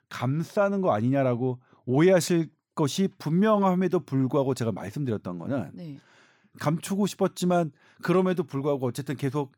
감싸는 거 아니냐라고 오해하실 것이 분명함에도 불구하고 제가 말씀드렸던 거는 네. 감추고 싶었지만 그럼에도 불구하고 어쨌든 계속